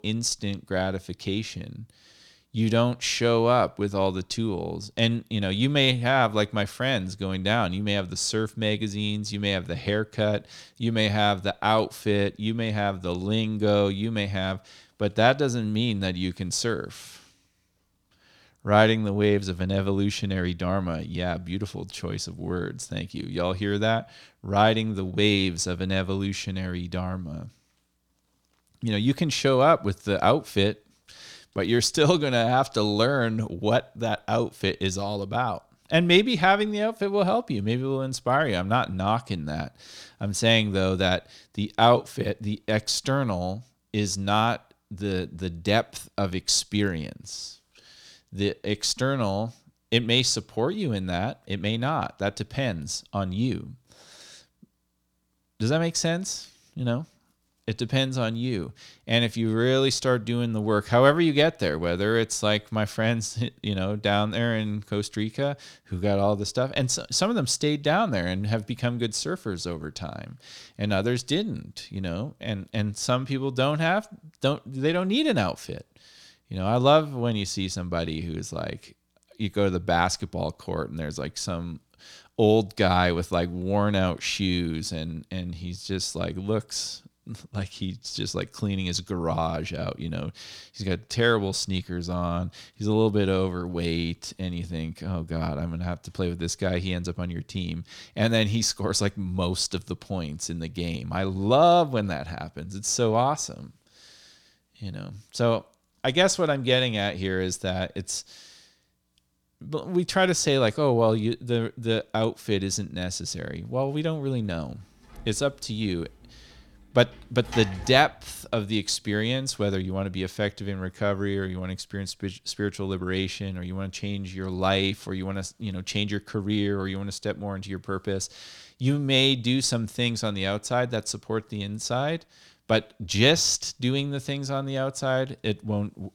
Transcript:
instant gratification you don't show up with all the tools and you know you may have like my friends going down you may have the surf magazines you may have the haircut you may have the outfit you may have the lingo you may have but that doesn't mean that you can surf riding the waves of an evolutionary dharma yeah beautiful choice of words thank you y'all hear that riding the waves of an evolutionary dharma you know you can show up with the outfit but you're still going to have to learn what that outfit is all about. And maybe having the outfit will help you. Maybe it will inspire you. I'm not knocking that. I'm saying, though, that the outfit, the external, is not the the depth of experience. The external, it may support you in that. It may not. That depends on you. Does that make sense? You know? it depends on you and if you really start doing the work however you get there whether it's like my friends you know down there in costa rica who got all the stuff and so, some of them stayed down there and have become good surfers over time and others didn't you know and, and some people don't have don't they don't need an outfit you know i love when you see somebody who's like you go to the basketball court and there's like some old guy with like worn out shoes and and he's just like looks like he's just like cleaning his garage out, you know. He's got terrible sneakers on. He's a little bit overweight, and you think, oh god, I'm gonna have to play with this guy. He ends up on your team, and then he scores like most of the points in the game. I love when that happens. It's so awesome, you know. So I guess what I'm getting at here is that it's. But we try to say like, oh well, you, the the outfit isn't necessary. Well, we don't really know. It's up to you. But, but the depth of the experience, whether you want to be effective in recovery or you want to experience spi- spiritual liberation or you want to change your life or you want to you know change your career or you want to step more into your purpose you may do some things on the outside that support the inside but just doing the things on the outside it won't